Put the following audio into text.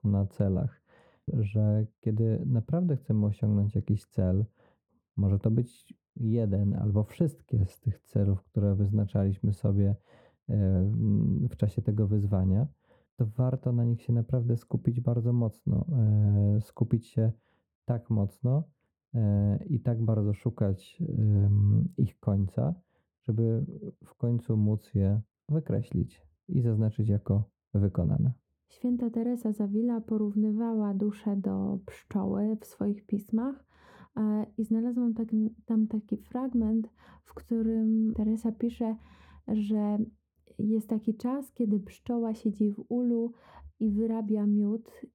na celach, że kiedy naprawdę chcemy osiągnąć jakiś cel, może to być jeden albo wszystkie z tych celów, które wyznaczaliśmy sobie w czasie tego wyzwania, to warto na nich się naprawdę skupić bardzo mocno, skupić się tak mocno i tak bardzo szukać ich końca, żeby w końcu móc je Wykreślić i zaznaczyć jako wykonane. Święta Teresa Zawila porównywała duszę do pszczoły w swoich pismach i znalazłam tam taki fragment, w którym Teresa pisze, że jest taki czas, kiedy pszczoła siedzi w ulu i wyrabia miód,